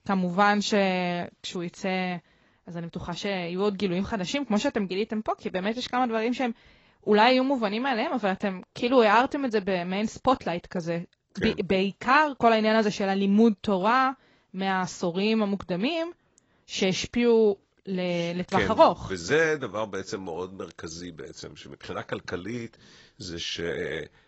כמובן שכשהוא יצא, אז אני בטוחה שיהיו עוד גילויים חדשים, כמו שאתם גיליתם פה, כי באמת יש כמה דברים שהם אולי היו מובנים מאליהם, אבל אתם כאילו הערתם את זה במיין ספוטלייט כזה. כן. ב- בעיקר כל העניין הזה של הלימוד תורה מהעשורים המוקדמים, שהשפיעו... לטווח ארוך. כן, הרוך. וזה דבר בעצם מאוד מרכזי בעצם, שמבחינה כלכלית זה